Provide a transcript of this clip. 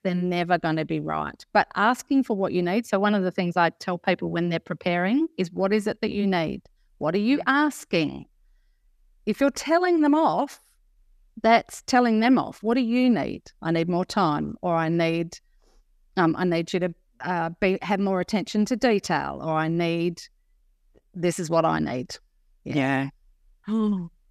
they're never going to be right. but asking for what you need. so one of the things i tell people when they're preparing is what is it that you need? what are you asking? if you're telling them off, that's telling them off what do you need i need more time or i need um, i need you to uh, be have more attention to detail or i need this is what i need yeah, yeah. Oh,